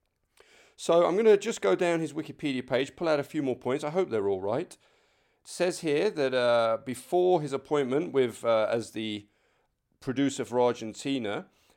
So I'm going to just go down his Wikipedia page, pull out a few more points. I hope they're all right. It says here that uh, before his appointment with uh, as the producer for Argentina,